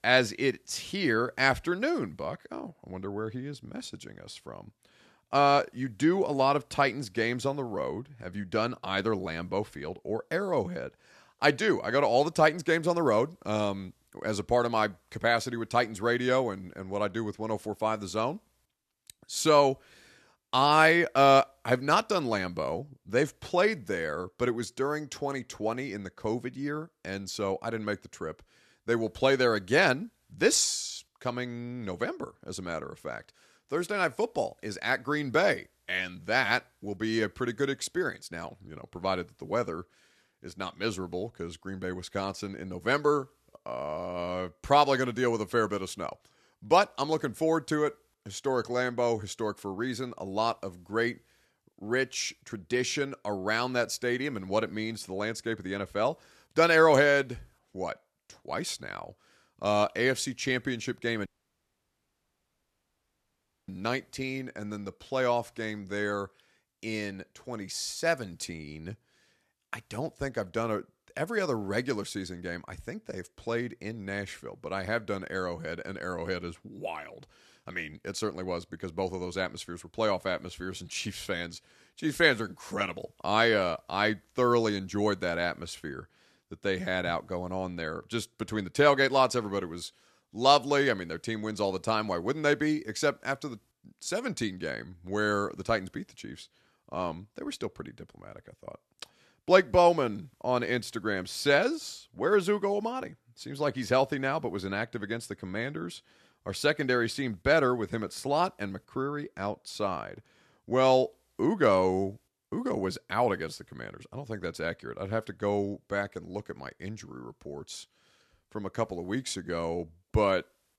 as it's here afternoon, Buck. Oh, I wonder where he is messaging us from. Uh, you do a lot of Titans games on the road. Have you done either Lambeau Field or Arrowhead? I do. I go to all the Titans games on the road um, as a part of my capacity with Titans radio and, and what I do with 1045 The Zone. So I uh, have not done Lambeau. They've played there, but it was during 2020 in the COVID year. And so I didn't make the trip. They will play there again this coming November, as a matter of fact. Thursday night football is at Green Bay. And that will be a pretty good experience. Now, you know, provided that the weather. Is not miserable because Green Bay, Wisconsin in November, uh, probably going to deal with a fair bit of snow. But I'm looking forward to it. Historic Lambeau, historic for a reason. A lot of great, rich tradition around that stadium and what it means to the landscape of the NFL. Done Arrowhead, what, twice now? Uh, AFC Championship game in 19, and then the playoff game there in 2017. I don't think I've done it. Every other regular season game, I think they've played in Nashville, but I have done Arrowhead, and Arrowhead is wild. I mean, it certainly was because both of those atmospheres were playoff atmospheres, and Chiefs fans, Chiefs fans are incredible. I uh, I thoroughly enjoyed that atmosphere that they had out going on there, just between the tailgate lots. Everybody was lovely. I mean, their team wins all the time. Why wouldn't they be? Except after the seventeen game where the Titans beat the Chiefs, um, they were still pretty diplomatic. I thought. Blake Bowman on Instagram says, where is Ugo Amati? Seems like he's healthy now, but was inactive against the Commanders. Our secondary seemed better with him at slot and McCreary outside. Well, Ugo Ugo was out against the Commanders. I don't think that's accurate. I'd have to go back and look at my injury reports from a couple of weeks ago, but